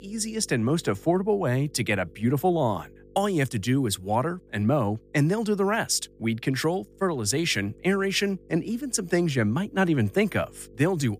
easiest and most affordable way to get a beautiful lawn. All you have to do is water and mow, and they'll do the rest: weed control, fertilization, aeration, and even some things you might not even think of. They'll do